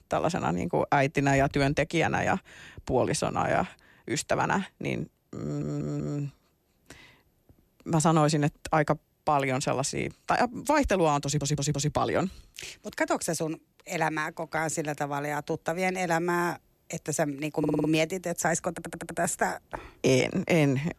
Tällaisena niin äitinä ja työntekijänä ja puolisona ja ystävänä. Niin mm, mä sanoisin, että aika paljon sellaisia, tai vaihtelua on tosi paljon. Mut katsoksesi on sun elämää koko ajan sillä tavalla ja tuttavien elämää, että sä niin mietit, että saisiko tästä? En, en,